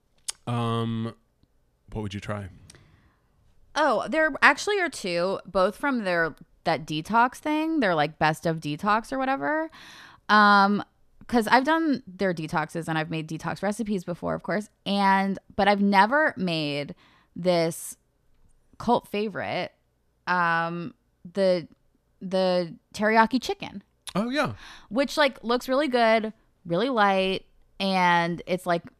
Um what would you try? Oh, there actually are two, both from their that detox thing they're like best of detox or whatever um because i've done their detoxes and i've made detox recipes before of course and but i've never made this cult favorite um the the teriyaki chicken oh yeah which like looks really good really light and it's like